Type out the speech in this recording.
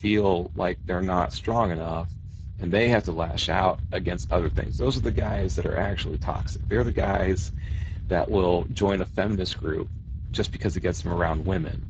like they're not strong enough and they have to lash out against other things. Those are the guys that are actually toxic. They're the guys that will join a feminist group. Just because it gets them around women.